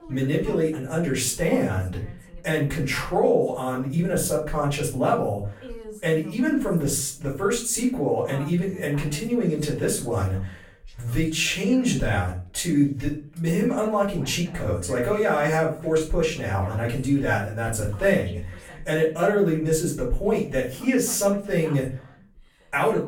manipulate and understand and control on even a subconscious level and even from the the first sequel and even and continuing into this one they change that to the, him unlocking cheat codes like oh yeah i have force push now and i can do that and that's a thing and it utterly misses the point that he is something out of